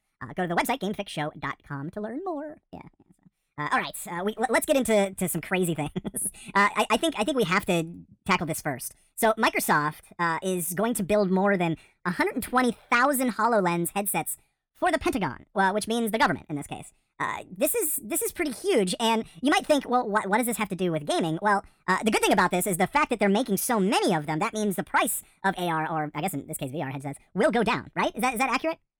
uh go to the website gamefixshow.com to learn more yeah uh, all right uh we let's get into to some crazy things uh I, I think i think we have to tackle this first so microsoft uh is going to build more than 120000 hololens headsets for the Pentagon, well, which means the government in this case, uh, this is this is pretty huge. And you might think, well, what what does this have to do with gaming? Well, uh, the good thing about this is the fact that they're making so many of them. That means the price of AR or, I guess, in this case, VR headsets will go down. Right? Is that is that accurate?